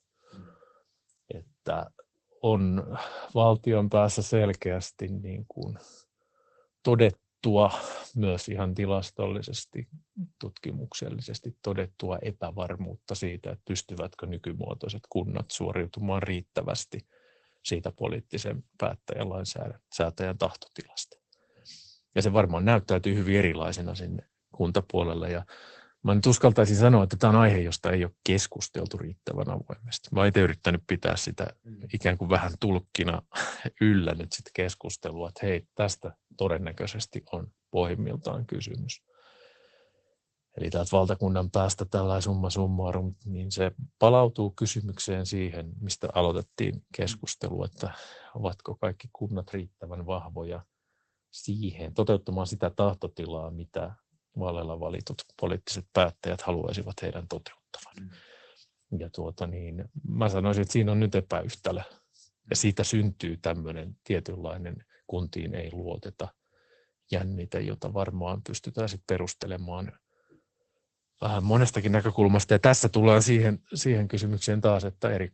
että on valtion päässä selkeästi niin kuin todettu, tuo myös ihan tilastollisesti, tutkimuksellisesti todettua epävarmuutta siitä, että pystyvätkö nykymuotoiset kunnat suoriutumaan riittävästi siitä poliittisen päättäjän lainsäätäjän tahtotilasta. Ja se varmaan näyttäytyy hyvin erilaisena sinne kuntapuolella. ja Mä nyt uskaltaisin sanoa, että tämä on aihe, josta ei ole keskusteltu riittävän avoimesti. Mä itse yrittänyt pitää sitä ikään kuin vähän tulkkina yllä nyt sitä keskustelua, että hei, tästä todennäköisesti on pohjimmiltaan kysymys. Eli täältä valtakunnan päästä tällainen summa summarum, niin se palautuu kysymykseen siihen, mistä aloitettiin keskustelu, että ovatko kaikki kunnat riittävän vahvoja siihen toteuttamaan sitä tahtotilaa, mitä – vaaleilla valitut poliittiset päättäjät haluaisivat heidän toteuttavan. Ja tuota niin, mä sanoisin, että siinä on nyt epäyhtälö, ja siitä syntyy tämmöinen tietynlainen kuntiin ei luoteta jännite, jota varmaan pystytään sit perustelemaan vähän monestakin näkökulmasta, ja tässä tullaan siihen, siihen kysymykseen taas, että eri